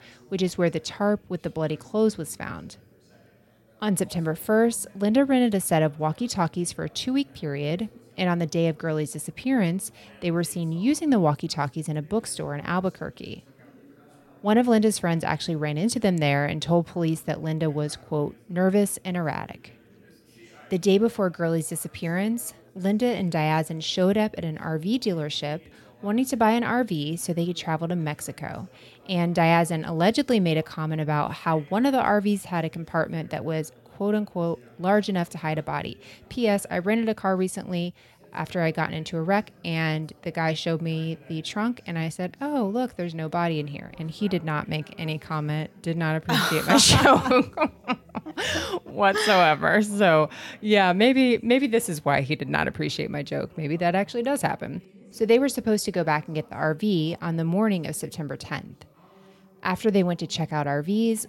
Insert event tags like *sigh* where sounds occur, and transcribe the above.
which is where the tarp with the bloody clothes was found. On September 1st, Linda rented a set of walkie talkies for a two week period, and on the day of Gurley's disappearance, they were seen using the walkie talkies in a bookstore in Albuquerque. One of Linda's friends actually ran into them there and told police that Linda was, quote, nervous and erratic. The day before Girlie's disappearance, Linda and Diazin showed up at an RV dealership wanting to buy an RV so they could travel to Mexico. And Diazin allegedly made a comment about how one of the RVs had a compartment that was quote unquote large enough to hide a body. P.S. I rented a car recently after I gotten into a wreck and the guy showed me the trunk and I said, Oh, look, there's no body in here. And he did not make any comment, did not appreciate my *laughs* show. *laughs* Whatsoever. So, yeah, maybe maybe this is why he did not appreciate my joke. Maybe that actually does happen. So they were supposed to go back and get the RV on the morning of September 10th. After they went to check out RVs,